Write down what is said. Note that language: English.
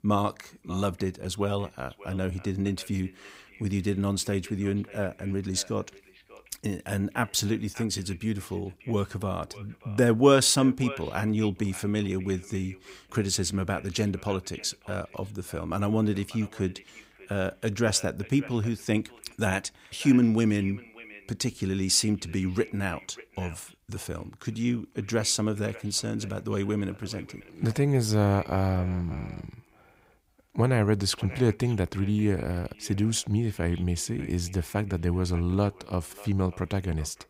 Mark loved it as well. Uh, I know he did an interview with you, did an on-stage with you and, uh, and Ridley Scott, and absolutely thinks it's a beautiful work of art. There were some people, and you'll be familiar with the criticism about the gender politics uh, of the film. And I wondered if you could uh, address that. The people who think that human women, particularly seem to be written out of the film could you address some of their concerns about the way women are presented the thing is uh, um, when i read the screenplay a thing that really uh, seduced me if i may say is the fact that there was a lot of female protagonists